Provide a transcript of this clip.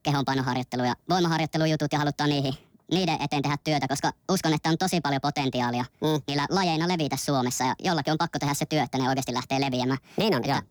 kehonpainoharjoittelu ja voimaharjoittelujutut ja haluttaa niihin, niiden eteen tehdä työtä, koska uskon, että on tosi paljon potentiaalia. Niin. Niillä lajeina levitä Suomessa ja jollakin on pakko tehdä se työ, että ne oikeasti lähtee leviämään. Niin on, että